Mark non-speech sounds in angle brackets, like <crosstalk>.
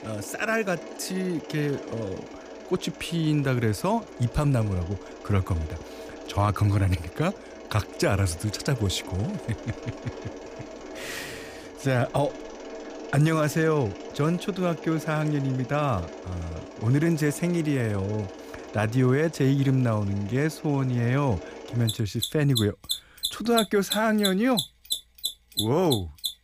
어, 쌀알 같이 이렇게 어, 꽃이 피인다 그래서 잎함 나무라고 그럴 겁니다. 정확한 건 아니니까 각자 알아서들 찾아보시고 <laughs> 자, 어. 안녕하세요. 전 초등학교 4학년입니다. 어, 오늘은 제 생일이에요. 라디오에 제 이름 나오는 게 소원이에요. 김현철 씨 팬이고요. 초등학교 4학년이요? 우와,